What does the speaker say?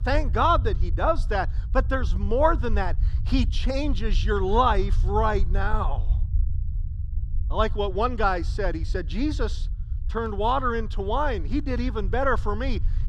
Thank God that He does that. But there's more than that. He changes your life right now. I like what one guy said. He said, Jesus turned water into wine. He did even better for me.